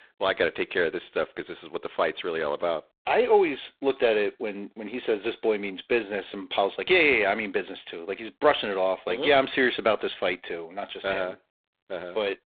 Well, I got to take care of this stuff because this is what the fight's really all about. I always looked at it when when he says this boy means business, and Paul's like, yeah, yeah, yeah, I mean business too. Like he's brushing it off, like mm-hmm. yeah, I am serious about this fight too, not just uh-huh. him.